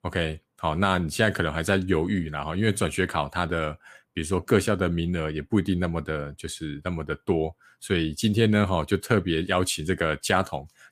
，OK。好，那你现在可能还在犹豫啦，然后因为转学考它的，比如说各校的名额也不一定那么的，就是那么的多，所以今天呢，哈，就特别邀请这个佳彤